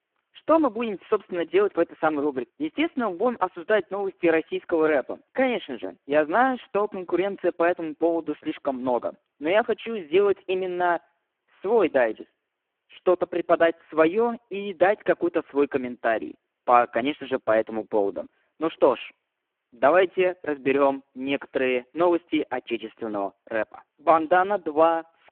Что мы будем, собственно, делать в этой самой рубрике? Естественно, мы будем обсуждать новости российского рэпа. Конечно же, я знаю, что конкуренции по этому поводу слишком много. Но я хочу сделать именно свой дайджест. Что-то преподать свое и дать какой-то свой комментарий. По, конечно же, по этому поводу. Ну что ж, давайте разберем некоторые новости отечественного рэпа. Бандана 2.